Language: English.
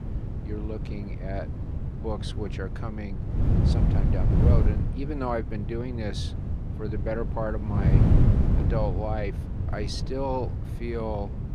you're looking at books which are coming sometime down the road. And even though I've been doing this for the better part of my adult life, I still feel